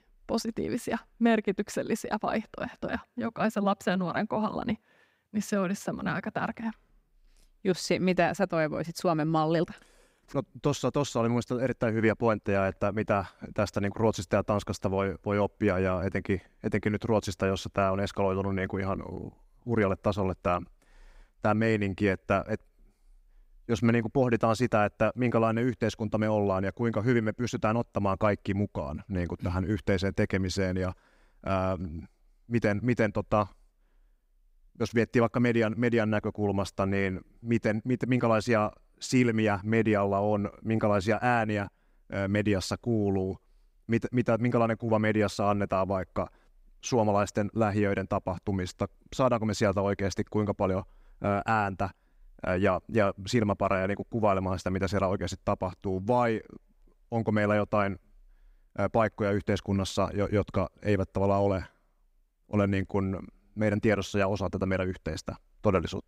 positiivisia, merkityksellisiä vaihtoehtoja jokaisen lapsen ja nuoren kohdalla, niin niin se olisi semmoinen aika tärkeä. Jussi, mitä sä toivoisit Suomen mallilta? No tuossa oli mun erittäin hyviä pointteja, että mitä tästä niin ku, Ruotsista ja Tanskasta voi, voi oppia, ja etenkin, etenkin nyt Ruotsista, jossa tämä on eskaloitunut niin ihan urjalle tasolle tämä meininki. Että et jos me niin ku, pohditaan sitä, että minkälainen yhteiskunta me ollaan, ja kuinka hyvin me pystytään ottamaan kaikki mukaan niin ku, tähän mm-hmm. yhteiseen tekemiseen, ja ää, miten... miten tota, jos miettii vaikka median, median näkökulmasta, niin miten, mit, minkälaisia silmiä medialla on, minkälaisia ääniä mediassa kuuluu, mit, mit, minkälainen kuva mediassa annetaan vaikka suomalaisten lähiöiden tapahtumista, saadaanko me sieltä oikeasti kuinka paljon ääntä ja, ja silmäpareja niin kuin kuvailemaan sitä, mitä siellä oikeasti tapahtuu, vai onko meillä jotain paikkoja yhteiskunnassa, jotka eivät tavallaan ole, ole niin kuin meidän tiedossa ja osa tätä meidän yhteistä